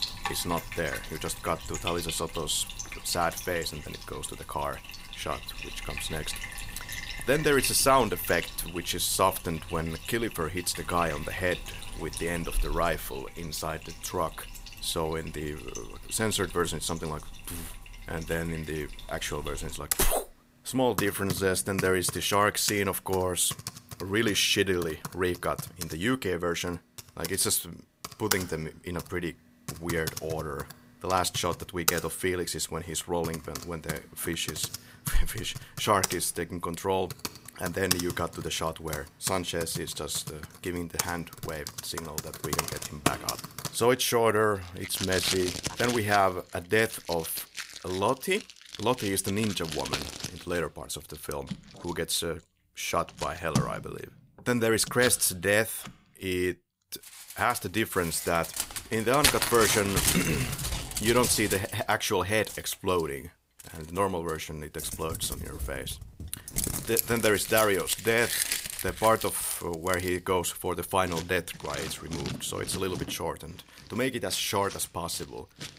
is not there. You just cut to Talisa Soto's sad face and then it goes to the car shot, which comes next. Then there is a sound effect, which is softened when Killifer hits the guy on the head with the end of the rifle inside the truck. So in the censored version, it's something like... And then in the actual version, it's like... Small differences. Then there is the shark scene, of course. Really shittily recut in the UK version. Like it's just putting them in a pretty weird order. The last shot that we get of Felix is when he's rolling, when the fish is fish shark is taking control, and then you got to the shot where Sanchez is just uh, giving the hand wave signal that we can get him back up. So it's shorter, it's messy. Then we have a death of Lottie. Lottie is the ninja woman in the later parts of the film who gets uh, shot by Heller, I believe. Then there is Crest's death. It has the difference that in the uncut version, you don't see the he- actual head exploding, and the normal version, it explodes on your face. The- then there is Dario's death, the part of where he goes for the final death cry, it's removed, so it's a little bit shortened, to make it as short as possible.